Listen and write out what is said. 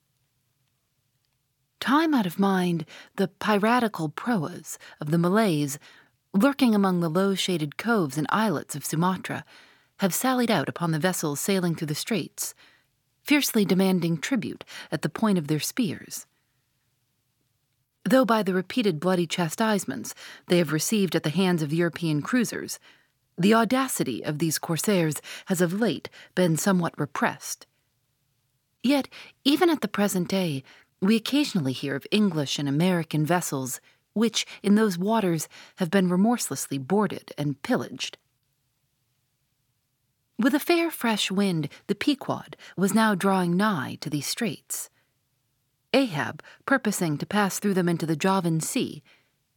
Time out of mind, the piratical proas of the Malays, lurking among the low shaded coves and islets of Sumatra, have sallied out upon the vessels sailing through the straits, fiercely demanding tribute at the point of their spears. Though by the repeated bloody chastisements they have received at the hands of European cruisers, the audacity of these corsairs has of late been somewhat repressed. Yet, even at the present day, we occasionally hear of English and American vessels which, in those waters, have been remorselessly boarded and pillaged. With a fair, fresh wind, the Pequod was now drawing nigh to these straits. Ahab purposing to pass through them into the Javan Sea,